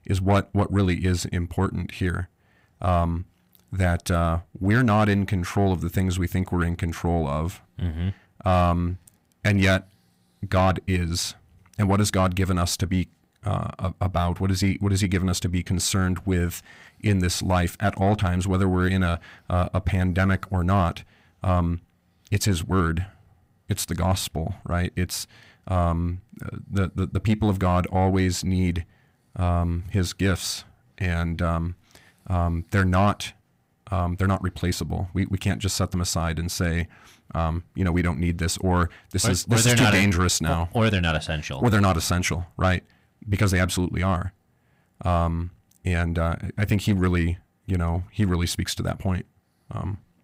is what, what really is important here um, that uh, we're not in control of the things we think we're in control of mm-hmm. um, and yet God is and what has God given us to be uh, about what is he what has he given us to be concerned with? In this life at all times, whether we're in a, uh, a pandemic or not, um, it's his word. It's the gospel, right? It's um, the, the, the people of God always need um, his gifts, and um, um, they're, not, um, they're not replaceable. We, we can't just set them aside and say, um, you know, we don't need this, or this or, is, this or is too not dangerous a, now. Or, or they're not essential. Or they're not essential, right? Because they absolutely are. Um, and uh, I think he really, you know, he really speaks to that point um,